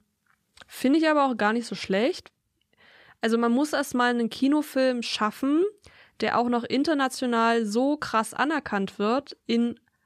Finde ich aber auch gar nicht so schlecht. Also man muss erstmal einen Kinofilm schaffen, der auch noch international so krass anerkannt wird in